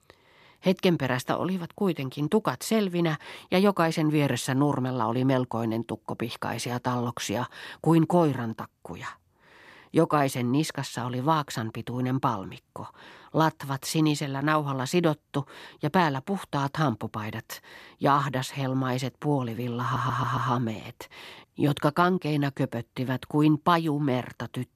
Hetken perästä olivat kuitenkin tukat selvinä ja jokaisen vieressä nurmella oli melkoinen tukkopihkaisia talloksia kuin koiran takkuja. Jokaisen niskassa oli vaaksanpituinen palmikko, latvat sinisellä nauhalla sidottu ja päällä puhtaat hampupaidat ja ahdashelmaiset puolivilla hameet, jotka kankeina köpöttivät kuin pajumerta